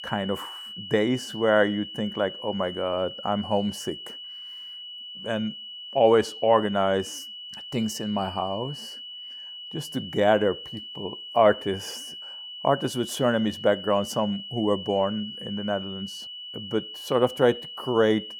kind of, Days where you think, like, oh my god, I'm homesick, and always organize things in my house just to gather people, artists, artists with Surinamese background, some who were born in the Netherlands, but sort of try to create